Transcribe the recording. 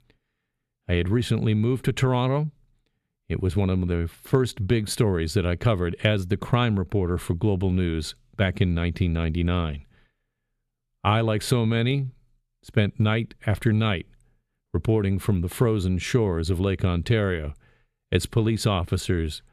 I had recently moved to Toronto. It was one of the first big stories that I covered as the crime reporter for Global News back in 1999. I like so many spent night after night reporting from the frozen shores of Lake Ontario as police officers